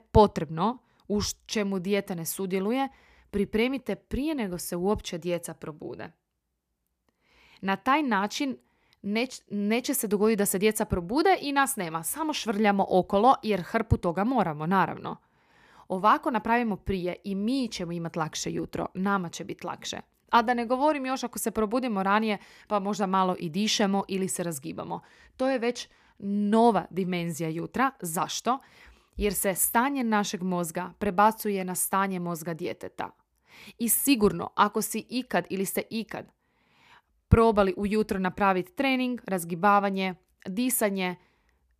potrebno u čemu dijete ne sudjeluje pripremite prije nego se uopće djeca probude na taj način Neć, neće se dogoditi da se djeca probude i nas nema samo švrljamo okolo jer hrpu toga moramo naravno ovako napravimo prije i mi ćemo imati lakše jutro nama će biti lakše a da ne govorim još ako se probudimo ranije pa možda malo i dišemo ili se razgibamo to je već nova dimenzija jutra zašto jer se stanje našeg mozga prebacuje na stanje mozga djeteta i sigurno ako si ikad ili ste ikad probali ujutro napraviti trening, razgibavanje, disanje,